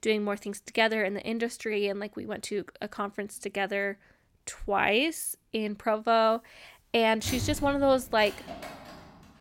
doing more things together in the industry. And like we went to a conference together twice in Provo. And she's just one of those like